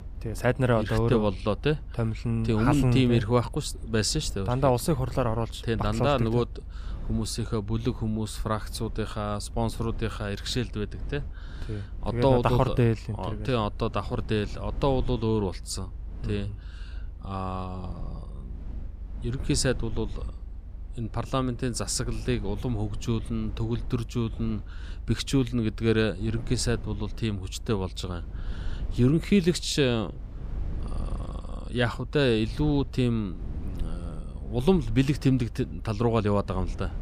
Тэгээ сайд нэраа өөр төллөө те. Томил ноомын тим ерх байхгүй шээ. Дандаа улсыг хурлаар оруулж. Тэгээ дандаа нөгөө хүмүүсийнхөө бүлэг хүмүүс фракциуудынхаа спонсоруудынхаа эрхшээлт байдаг те. Тий. Одоо давхар дээл. Тэгээ одоо давхар дээл. Одоо бол ул өөр болсон те. Аа. Ерөнхий сайд бол энэ парламентын засаглалыг улам хөгжүүлн, төглдөржүүлн, бэхжүүлн гэдгээр ерөнхий сайд бол тим хүчтэй болж байгаа юм. ¥ерөнхийлөгч яах вэ? Илүү э, тийм уламж бэлэг тэмдэг талруугаал яваад байгаа юм л да.